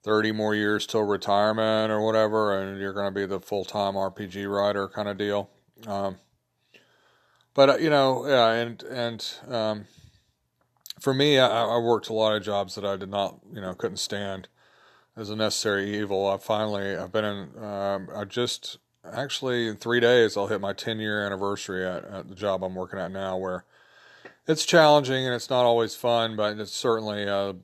30 more years till retirement or whatever and you're going to be the full time rpg writer kind of deal um, but you know yeah and, and um, for me I, I worked a lot of jobs that i did not you know couldn't stand as a necessary evil i finally i've been in um, i just Actually in three days I'll hit my ten year anniversary at, at the job I'm working at now where it's challenging and it's not always fun, but it's certainly uh,